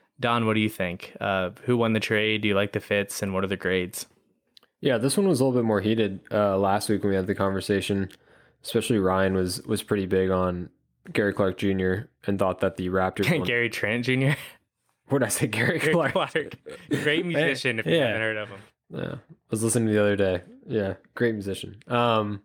Don, what do you think? Uh, who won the trade? Do you like the fits, and what are the grades? Yeah, this one was a little bit more heated uh, last week when we had the conversation. Especially Ryan was was pretty big on Gary Clark Jr. and thought that the Raptors won- Gary Trent Jr. What did I say? Gary great Clark, Clark. great musician. Man, if yeah. you haven't heard of him, yeah, I was listening the other day. Yeah, great musician. Um,